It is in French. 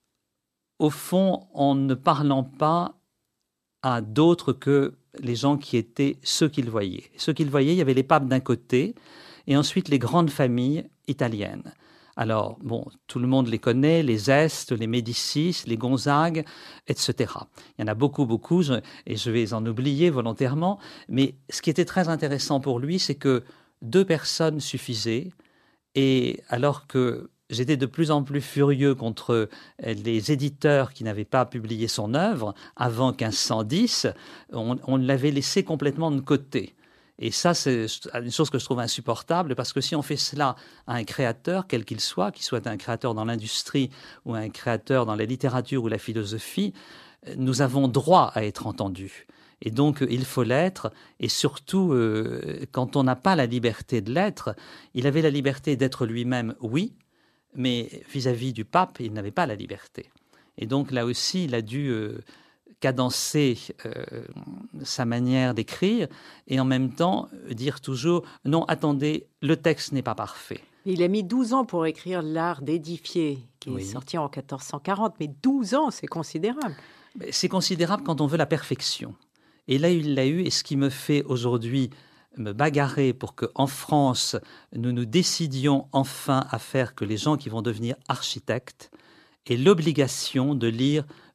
au fond, en ne parlant pas à d'autres que les gens qui étaient ceux qu'il voyait. Ceux qu'il voyait, il y avait les papes d'un côté et ensuite les grandes familles italiennes. Alors, bon, tout le monde les connaît, les Estes, les Médicis, les Gonzagues, etc. Il y en a beaucoup, beaucoup, et je vais en oublier volontairement. Mais ce qui était très intéressant pour lui, c'est que deux personnes suffisaient, et alors que j'étais de plus en plus furieux contre les éditeurs qui n'avaient pas publié son œuvre avant 1510, on, on l'avait laissé complètement de côté. Et ça, c'est une chose que je trouve insupportable, parce que si on fait cela à un créateur, quel qu'il soit, qui soit un créateur dans l'industrie ou un créateur dans la littérature ou la philosophie, nous avons droit à être entendus. Et donc, il faut l'être, et surtout, euh, quand on n'a pas la liberté de l'être, il avait la liberté d'être lui-même, oui. Mais vis-à-vis du pape, il n'avait pas la liberté. Et donc là aussi, il a dû euh, cadencer euh, sa manière d'écrire et en même temps dire toujours, non, attendez, le texte n'est pas parfait. Il a mis 12 ans pour écrire l'art d'édifier, qui est oui. sorti en 1440, mais 12 ans, c'est considérable. C'est considérable quand on veut la perfection. Et là, il l'a eu, et ce qui me fait aujourd'hui me bagarrer pour qu'en France, nous nous décidions enfin à faire que les gens qui vont devenir architectes aient l'obligation de lire